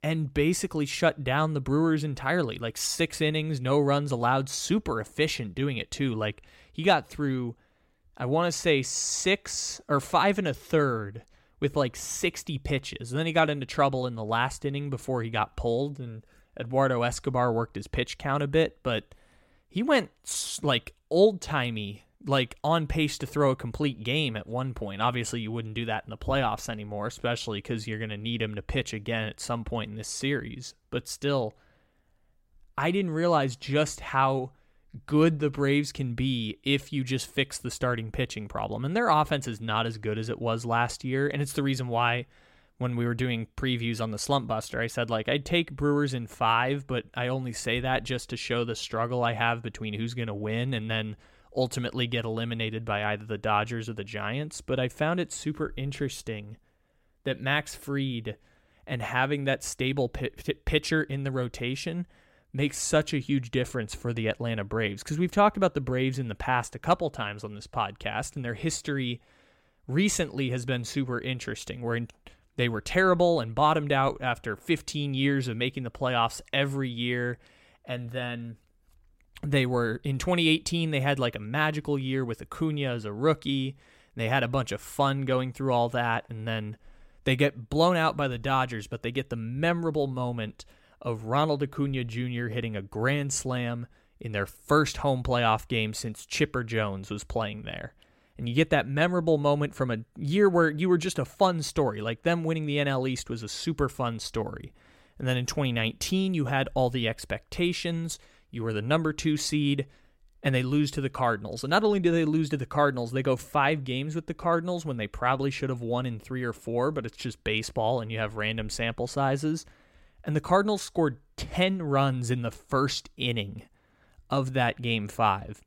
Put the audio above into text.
and basically shut down the Brewers entirely like six innings, no runs allowed, super efficient doing it too. Like he got through, I wanna say, six or five and a third. With like 60 pitches. And then he got into trouble in the last inning before he got pulled, and Eduardo Escobar worked his pitch count a bit. But he went like old timey, like on pace to throw a complete game at one point. Obviously, you wouldn't do that in the playoffs anymore, especially because you're going to need him to pitch again at some point in this series. But still, I didn't realize just how. Good, the Braves can be if you just fix the starting pitching problem. And their offense is not as good as it was last year. And it's the reason why, when we were doing previews on the Slump Buster, I said, like, I'd take Brewers in five, but I only say that just to show the struggle I have between who's going to win and then ultimately get eliminated by either the Dodgers or the Giants. But I found it super interesting that Max Freed and having that stable p- pitcher in the rotation. Makes such a huge difference for the Atlanta Braves because we've talked about the Braves in the past a couple times on this podcast, and their history recently has been super interesting. Where in, they were terrible and bottomed out after 15 years of making the playoffs every year, and then they were in 2018, they had like a magical year with Acuna as a rookie, they had a bunch of fun going through all that, and then they get blown out by the Dodgers, but they get the memorable moment. Of Ronald Acuna Jr. hitting a grand slam in their first home playoff game since Chipper Jones was playing there. And you get that memorable moment from a year where you were just a fun story. Like them winning the NL East was a super fun story. And then in 2019, you had all the expectations. You were the number two seed, and they lose to the Cardinals. And not only do they lose to the Cardinals, they go five games with the Cardinals when they probably should have won in three or four, but it's just baseball and you have random sample sizes and the cardinals scored 10 runs in the first inning of that game 5